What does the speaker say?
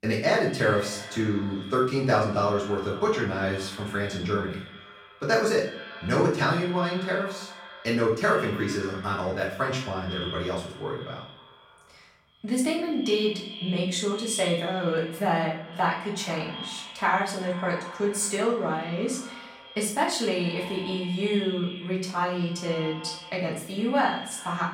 And they added tariffs to $13,000 worth of butcher knives from France and Germany. But that was it. No Italian wine tariffs and no tariff increases on all that French wine that everybody else was worried about. This statement did make sure to say, though, that that could change. Tariffs on those products could still rise, especially if the EU retaliated against the U.S.,